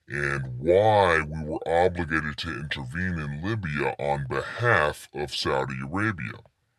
and why we were obligated to intervene in Libya on behalf of Saudi Arabia.